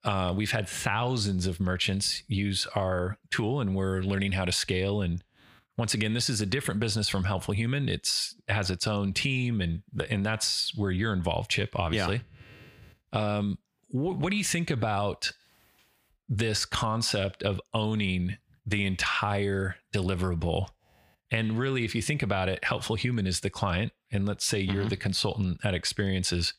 Uh, we've had thousands of merchants use our tool and we're learning how to scale. And once again, this is a different business from Helpful Human. It has its own team, and, and that's where you're involved, Chip, obviously. Yeah. Um, wh- what do you think about this concept of owning the entire deliverable? And really, if you think about it, helpful human is the client, and let's say you're mm-hmm. the consultant at Experiences.